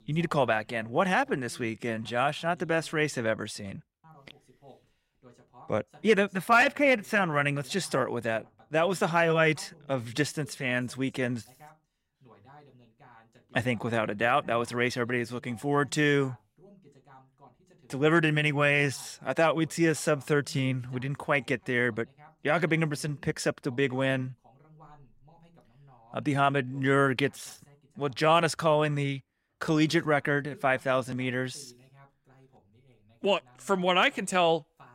You need to call back in. What happened this weekend, Josh? Not the best race I've ever seen. But yeah, the, the 5K had sound running. Let's just start with that. That was the highlight of distance fans weekends. I think without a doubt, that was the race everybody was looking forward to. Delivered in many ways. I thought we'd see a sub 13. We didn't quite get there, but. Jakob Ingebrigtsen picks up the big win. Abdulhamid Nur gets what John is calling the collegiate record at five thousand meters. Well, from what I can tell,